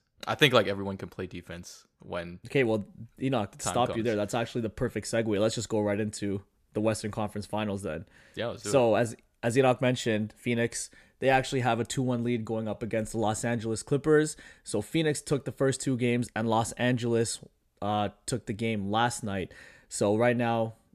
I think like everyone can play defense when okay. Well, Enoch, the time stop comes. you there. That's actually the perfect segue. Let's just go right into the Western Conference Finals then. Yeah. Let's do so it. as as Enoch mentioned, Phoenix they actually have a two-one lead going up against the Los Angeles Clippers. So Phoenix took the first two games and Los Angeles uh, took the game last night. So right now